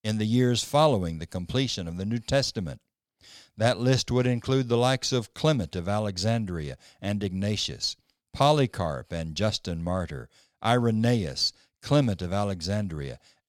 in the years following the completion of the New Testament. That list would include the likes of Clement of Alexandria and Ignatius, Polycarp and Justin Martyr, Irenaeus, Clement of Alexandria,